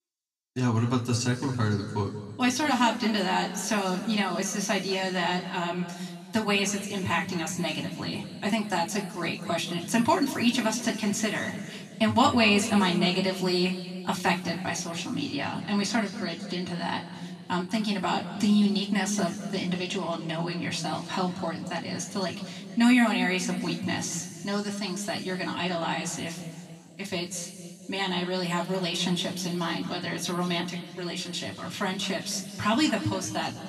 Yeah. What about the second part of the quote? Well, I sort of hopped into that. So, you know, it's this idea that, um, the ways it's impacting us negatively i think that's a great question it's important for each of us to consider in what ways am i negatively affected by social media and we sort of bridged into that um, thinking about the uniqueness of the individual knowing yourself how important that is to like know your own areas of weakness know the things that you're going to idolize if if it's Man, I really have relationships in mind. Whether it's a romantic relationship or friendships, probably the posts that